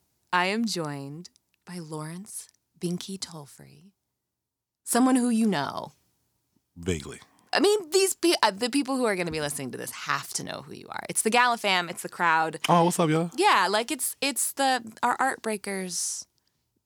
I am joined by Lawrence Binky Tolfrey, someone who you know. Vaguely, I mean, these be- the people who are going to be listening to this have to know who you are. It's the Gala fam. it's the crowd. Oh, what's up, y'all? Yeah, like it's it's the our art breakers.